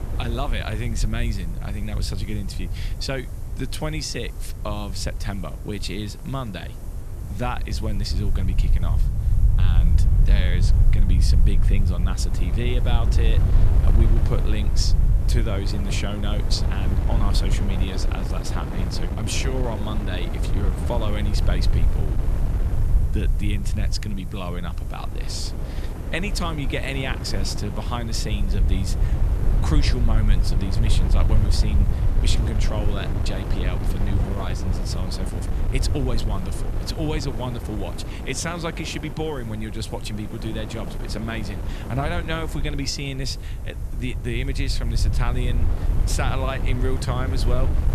i love it i think it's amazing i think that was such a good interview so the 26th of september which is monday that is when this is all going to be kicking off and there's going to be some big things on nasa tv about it we will put links to those in the show notes and on our social medias as that's happening so i'm sure on monday if you follow any space people that the internet's going to be blowing up about this anytime you get any access to behind the scenes of these crucial moments of these missions like when we've seen mission control at jpl for new horizons and so on and so forth it's always wonderful it's always a wonderful watch it sounds like it should be boring when you're just watching people do their jobs but it's amazing and i don't know if we're going to be seeing this the the images from this italian satellite in real time as well